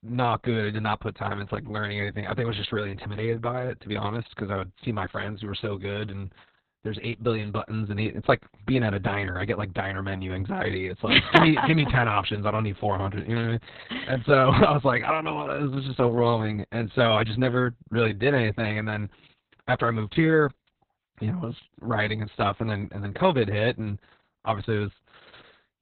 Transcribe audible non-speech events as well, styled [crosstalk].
not good i did not put time into like learning anything i think i was just really intimidated by it to be honest because i would see my friends who were so good and there's eight billion buttons and eight, it's like being at a diner i get like diner menu anxiety it's like [laughs] give me give me 10 options i don't need 400 you know what i mean and so i was like i don't know what this is just overwhelming and so i just never really did anything and then after I moved here, you know, I was writing and stuff and then and then COVID hit and obviously it was,